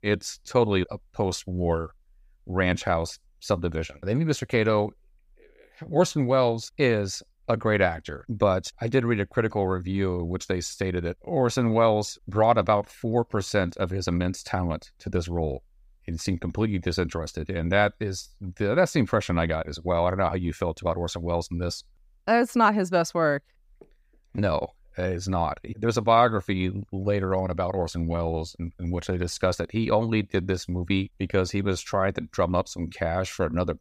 it's totally a post-war ranch house subdivision they meet mr cato orson wells is a great actor but i did read a critical review in which they stated that orson welles brought about 4% of his immense talent to this role he seemed completely disinterested and that is the, that's the impression i got as well i don't know how you felt about orson welles in this it's not his best work no it's not there's a biography later on about orson welles in, in which they discuss that he only did this movie because he was trying to drum up some cash for another